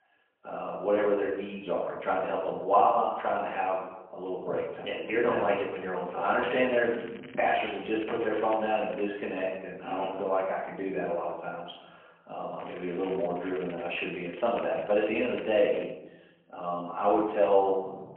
uh, whatever their needs are and trying to help them while I'm trying to have a little break time. Yeah, dear don't now, like it when you're on the phone. I understand there are pastors that just put their phone down and disconnect, and I don't mm-hmm. feel like I can do that a lot of times. Um, I may be a little more driven than I should be in some of that. But at the end of the day, um, I would tell